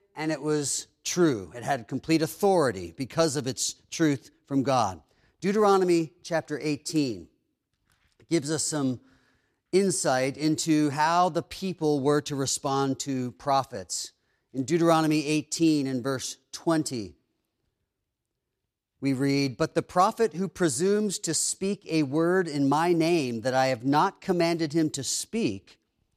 and it was true. It had complete authority because of its truth from God. Deuteronomy chapter 18 gives us some insight into how the people were to respond to prophets. In Deuteronomy 18 and verse 20, we read But the prophet who presumes to speak a word in my name that I have not commanded him to speak,